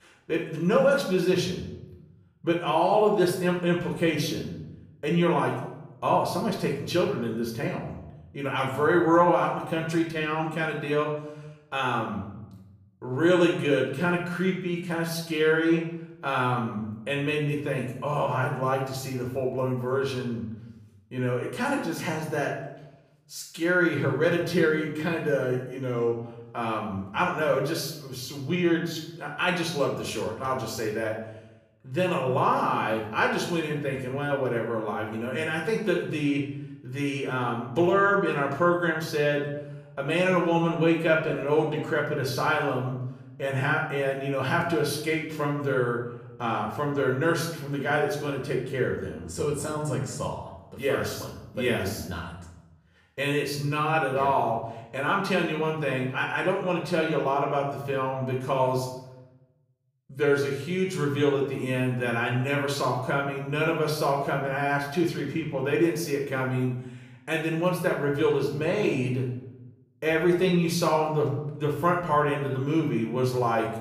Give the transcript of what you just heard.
no exposition, but all of this Im- implication, and you're like, oh somebody's taking children in this town you know a very rural out in the country town kind of deal um, really good kind of creepy kind of scary um, and made me think oh i'd like to see the full-blown version you know it kind of just has that scary hereditary kind of you know um, i don't know just weird i just love the short and i'll just say that then alive, I just went in thinking, well, whatever, alive, you know. And I think the the the um, blurb in our program said a man and a woman wake up in an old decrepit asylum and have and you know have to escape from their uh, from their nurse from the guy that's going to take care of them. So it sounds like Saw, the yes. first one, but it yes. is not, and it's not at yeah. all. And I'm telling you one thing, I-, I don't want to tell you a lot about the film because. There's a huge reveal at the end that I never saw coming. None of us saw coming. I asked two, or three people, they didn't see it coming. And then once that reveal is made, everything you saw on the the front part end of the movie was like,